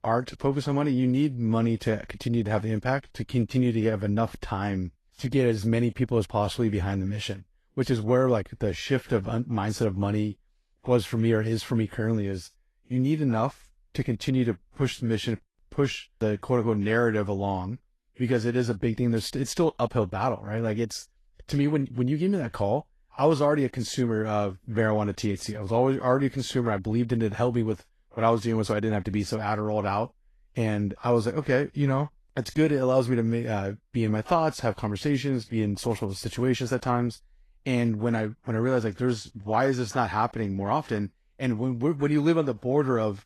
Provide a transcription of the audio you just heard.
aren't focused on money. You need money to continue to have the impact. To continue to have enough time to get as many people as possibly behind the mission, which is where like the shift of un- mindset of money was for me or is for me currently is. You need enough to continue to push the mission, push the quote unquote narrative along because it is a big thing there's it's still uphill battle right like it's to me when when you gave me that call I was already a consumer of marijuana THC I was always already a consumer I believed in it helped me with what I was doing so I didn't have to be so rolled out and I was like okay you know it's good it allows me to ma- uh, be in my thoughts have conversations be in social situations at times and when I when I realized like there's why is this not happening more often and when when you live on the border of